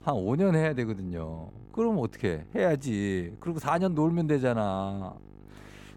5년 해야 되거든요. 그러면 어떻게 해야지. 그리고 4년 놀면 되잖아.